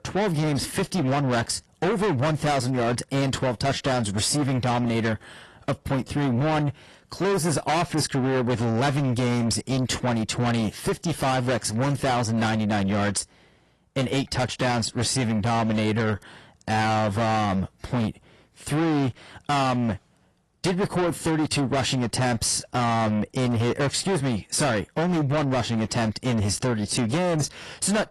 12 games, 51 recs, over 1,000 yards, and 12 touchdowns. Receiving dominator of .31 closes off his career with 11 games in 2020 55 rex 1099 yards and eight touchdowns receiving dominator of um 0.3 um did record thirty-two rushing attempts um, in his. Or excuse me, sorry, only one rushing attempt in his thirty-two games. So not